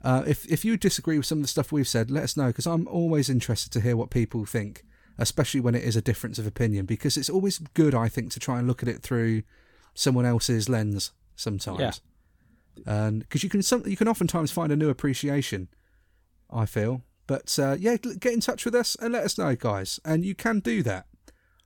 Uh, if, if you disagree with some of the stuff we've said, let us know because I'm always interested to hear what people think. Especially when it is a difference of opinion, because it's always good, I think, to try and look at it through someone else's lens sometimes, yeah. and because you can, you can oftentimes find a new appreciation. I feel, but uh, yeah, get in touch with us and let us know, guys. And you can do that